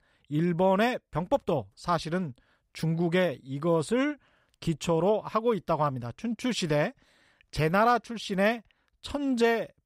일본의 병법도 사실은 중국의 이것을 기초로 하고 있다고 합니다. 춘추시대 제나라 출신의 천재